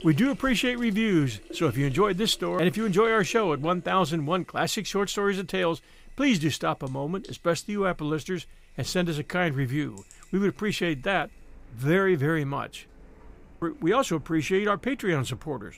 We do appreciate reviews, so if you enjoyed this story, and if you enjoy our show at 1001 Classic Short Stories and Tales, please do stop a moment, especially you Apple listeners, and send us a kind review. We would appreciate that. Very, very much. We also appreciate our Patreon supporters.